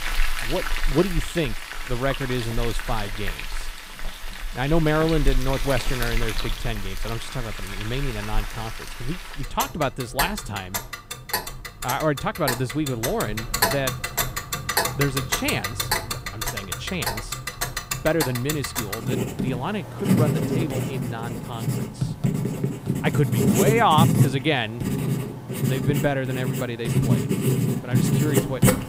what, what do you think the record is in those five games now, I know Maryland and Northwestern are in there's Big Ten games, and I'm just talking about the remaining in non-conference because we, we talked about this last time, or I talked about it this week with Lauren, that there's a chance, I'm saying a chance, better than minuscule that the Illini could run the table in non-conference. I could be way off because, again, they've been better than everybody they've played. But I'm just curious what